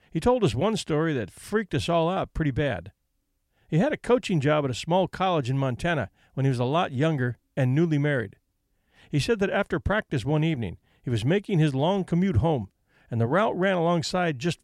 He told us one story that freaked us all out pretty bad. He had a coaching job at a small college in Montana when he was a lot younger and newly married. He said that after practice one evening, he was making his long commute home, and the route ran alongside just